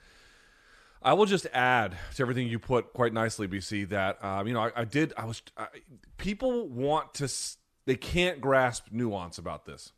i will just add to everything you put quite nicely bc that um, you know I, I did i was I, people want to they can't grasp nuance about this